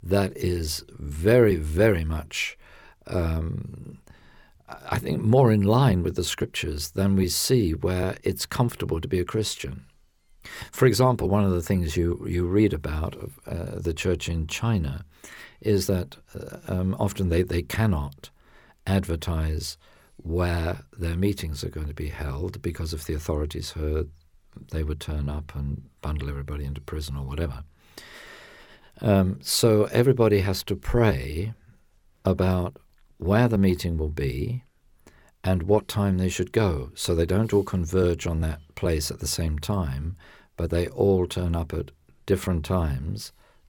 that is very, very much, um, I think, more in line with the scriptures than we see where it's comfortable to be a Christian. For example, one of the things you you read about of, uh, the church in China is that uh, um, often they, they cannot advertise where their meetings are going to be held because if the authorities heard, they would turn up and bundle everybody into prison or whatever. Um, so everybody has to pray about where the meeting will be, and what time they should go. So they don't all converge on that place at the same time, but they all turn up at different times